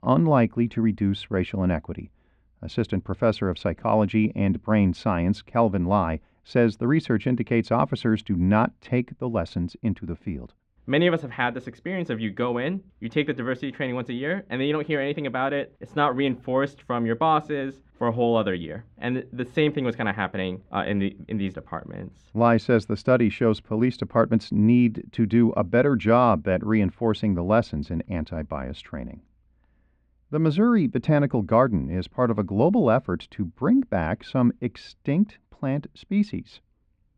unlikely to reduce racial inequity. Assistant professor of psychology and brain science, Calvin Lai, says the research indicates officers do not take the lessons into the field. Many of us have had this experience of you go in, you take the diversity training once a year, and then you don't hear anything about it. It's not reinforced from your bosses for a whole other year. And the same thing was kind of happening uh, in, the, in these departments. Lai says the study shows police departments need to do a better job at reinforcing the lessons in anti bias training. The Missouri Botanical Garden is part of a global effort to bring back some extinct plant species,